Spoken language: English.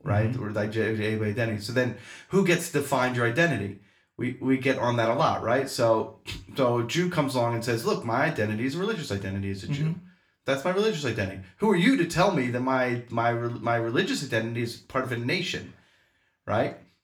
right? we mm-hmm. identity. So then, who gets to define your identity? We we get on that a lot, right? So, so a Jew comes along and says, "Look, my identity is a religious identity as a mm-hmm. Jew." That's my religious identity. Who are you to tell me that my, my, my religious identity is part of a nation? right?